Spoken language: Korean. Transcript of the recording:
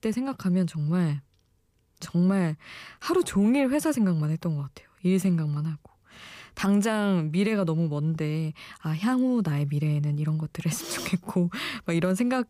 생각하면 정말 정말 하루 종일 회사 생각만 했던 것 같아요. 일 생각만 하고. 당장 미래가 너무 먼데 아, 향후 나의 미래에는 이런 것들을 했으면 좋겠고. 막 이런